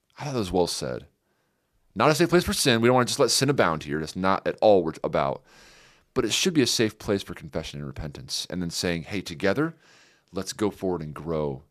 thought that was well said. Not a safe place for sin. We don't want to just let sin abound here. That's not at all what we're about. But it should be a safe place for confession and repentance. And then saying, hey, together, let's go forward and grow